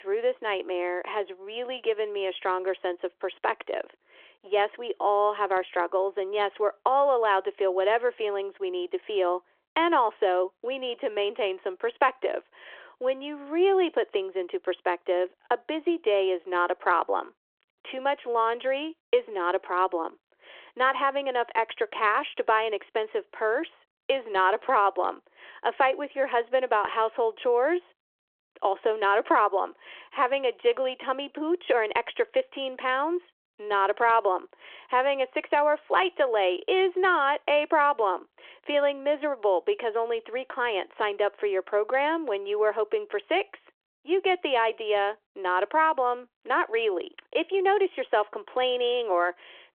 this nightmare has really given me a stronger sense of perspective. Yes, we all have our struggles, and yes, we're all allowed to feel whatever feelings we need to feel, and also we need to maintain some perspective. When you really put things into perspective, a busy day is not a problem. Too much laundry is not a problem. Not having enough extra cash to buy an expensive purse. Is not a problem. A fight with your husband about household chores? Also, not a problem. Having a jiggly tummy pooch or an extra 15 pounds? Not a problem. Having a six hour flight delay is not a problem. Feeling miserable because only three clients signed up for your program when you were hoping for six? You get the idea. Not a problem. Not really. If you notice yourself complaining or